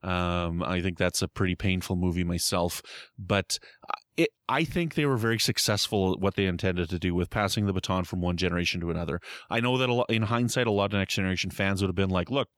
Um, I think that's a pretty painful movie myself, but, I, it, I think they were very successful at what they intended to do with passing the baton from one generation to another. I know that a lot, in hindsight, a lot of next generation fans would have been like, look,